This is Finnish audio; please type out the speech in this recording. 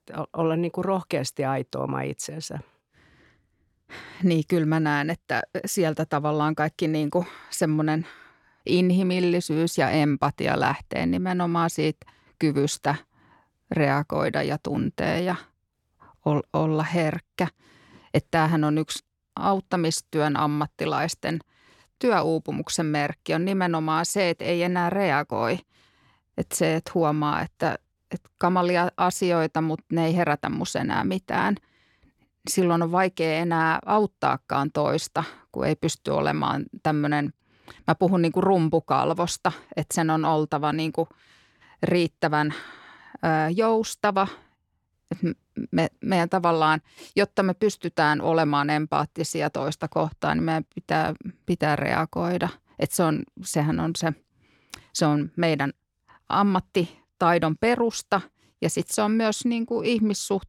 olla niinku rohkeasti aitoa oma itseensä? Niin kyllä mä näen, että sieltä tavallaan kaikki niinku semmoinen inhimillisyys ja empatia lähtee nimenomaan siitä kyvystä reagoida ja tuntea ja ol- olla herkkä. Että tämähän on yksi auttamistyön ammattilaisten työuupumuksen merkki. On nimenomaan se, että ei enää reagoi. Että se, että huomaa, että, että kamalia asioita, mutta ne ei herätä musta enää mitään. Silloin on vaikea enää auttaakaan toista, kun ei pysty olemaan tämmöinen. Mä puhun niin kuin rumpukalvosta, että sen on oltava niin kuin riittävän joustava me, me, meidän tavallaan, jotta me pystytään olemaan empaattisia toista kohtaan, niin meidän pitää, pitää reagoida. Et se on, sehän on se, se on meidän ammattitaidon perusta ja sitten se on myös niin